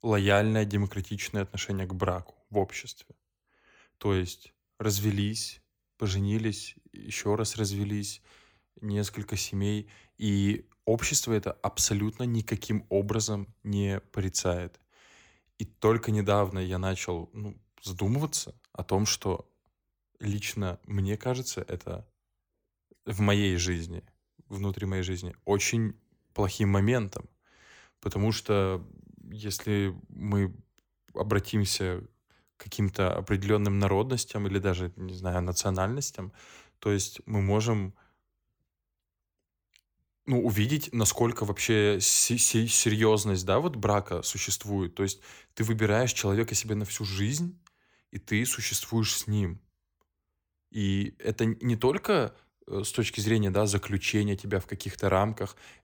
лояльное, демократичное отношение к браку в обществе. То есть развелись, поженились, еще раз развелись, несколько семей и общество это абсолютно никаким образом не порицает. И только недавно я начал ну, задумываться о том, что лично мне кажется это в моей жизни, внутри моей жизни очень плохим моментом, потому что если мы обратимся каким-то определенным народностям или даже, не знаю, национальностям. То есть мы можем ну, увидеть, насколько вообще серьезность да, вот брака существует. То есть ты выбираешь человека себе на всю жизнь, и ты существуешь с ним. И это не только с точки зрения да, заключения тебя в каких-то рамках,